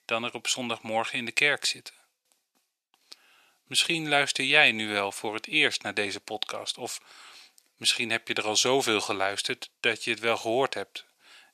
dan er op zondagmorgen in de kerk zitten. Misschien luister jij nu wel voor het eerst naar deze podcast of misschien heb je er al zoveel geluisterd dat je het wel gehoord hebt